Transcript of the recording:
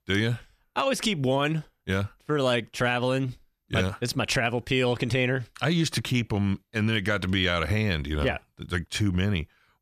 do you i always keep one yeah for like traveling Yeah. My, it's my travel peel container i used to keep them and then it got to be out of hand you know Yeah. like too many